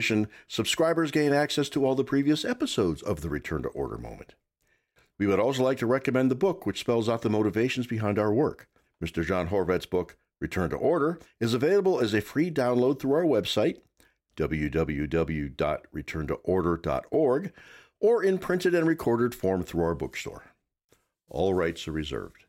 subscribers gain access to all the previous episodes of the Return to Order moment. We would also like to recommend the book, which spells out the motivations behind our work. Mr. John Horvat's book, Return to Order, is available as a free download through our website, www.returntoorder.org, or in printed and recorded form through our bookstore. All rights are reserved.